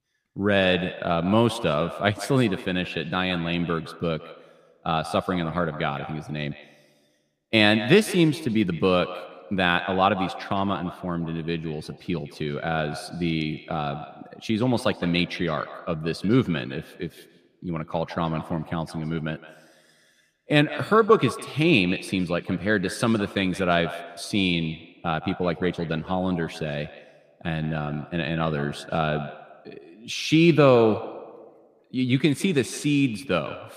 read uh, most of i still need to finish it diane Lamberg's book uh, suffering in the heart of god i think is the name and this seems to be the book that a lot of these trauma-informed individuals appeal to as the uh, she's almost like the matriarch of this movement if, if you want to call trauma-informed counseling a movement and her book is tame it seems like compared to some of the things that i've seen uh, people like rachel den hollander say and, um, and, and others uh, she though you, you can see the seeds though